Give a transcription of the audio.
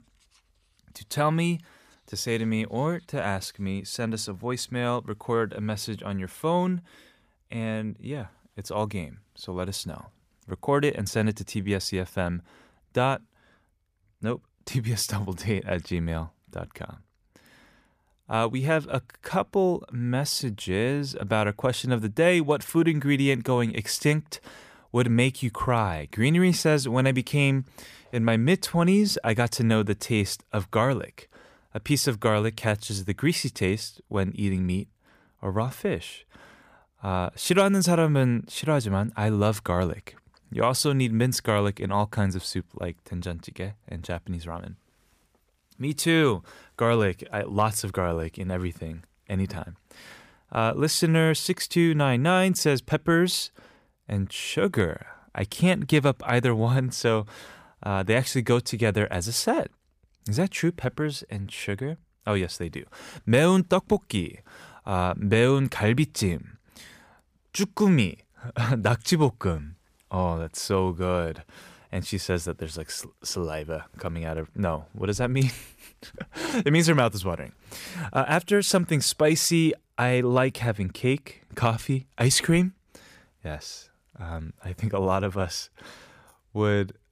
to tell me, to say to me, or to ask me, send us a voicemail, record a message on your phone, and yeah, it's all game. So let us know. Record it and send it to tbscfm. Nope, tbsdoubledate at gmail.com. Uh, we have a couple messages about a question of the day. What food ingredient going extinct would make you cry? Greenery says, when I became in my mid-20s, I got to know the taste of garlic. A piece of garlic catches the greasy taste when eating meat or raw fish. 싫어하는 사람은 싫어하지만, I love garlic. You also need minced garlic in all kinds of soup like tenjantike and Japanese ramen. Me too. Garlic, lots of garlic in everything, anytime. Uh, listener six two nine nine says peppers and sugar. I can't give up either one, so uh, they actually go together as a set. Is that true, peppers and sugar? Oh yes, they do. 매운 떡볶이, 매운 갈비찜, 쭈꾸미, 낙지볶음. Oh, that's so good. And she says that there's like saliva coming out of. No, what does that mean? it means her mouth is watering. Uh, after something spicy, I like having cake, coffee, ice cream. Yes, um, I think a lot of us would